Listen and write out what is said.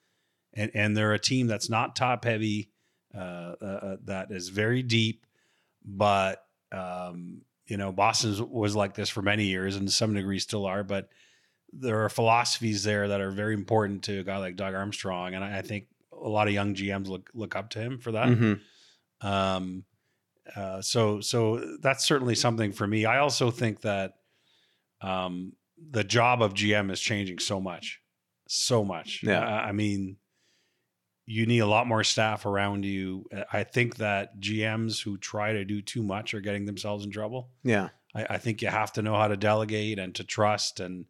And, and they're a team that's not top heavy, uh, uh that is very deep, but, um, you know, Boston was like this for many years and to some degree still are, but there are philosophies there that are very important to a guy like Doug Armstrong. And I, I think a lot of young GMs look, look up to him for that. Mm-hmm. Um, uh so so that's certainly something for me. I also think that um the job of GM is changing so much. So much. Yeah. You know, I mean you need a lot more staff around you. I think that GMs who try to do too much are getting themselves in trouble. Yeah. I, I think you have to know how to delegate and to trust. And